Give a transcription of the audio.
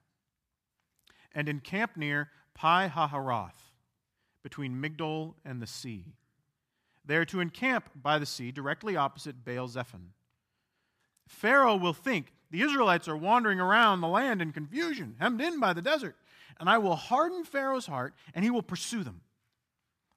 and encamp near Pi Haharoth. Between Migdol and the sea. They are to encamp by the sea directly opposite Baal Zephon. Pharaoh will think, The Israelites are wandering around the land in confusion, hemmed in by the desert, and I will harden Pharaoh's heart, and he will pursue them.